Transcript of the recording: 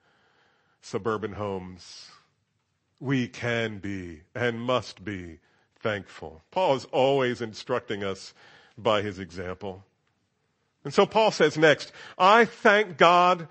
suburban homes, we can be and must be thankful. Paul is always instructing us by his example. And so Paul says next, I thank God